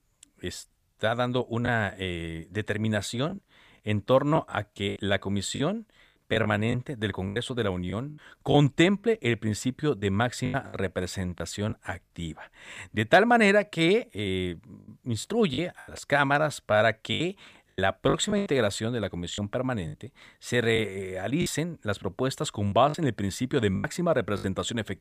Está dando una eh, determinación en torno a que la comisión permanente del Congreso de la Unión contemple el principio de máxima representación activa, de tal manera que eh, instruye a las cámaras para que la próxima integración de la Comisión Permanente se realicen las propuestas con base en el principio de máxima representación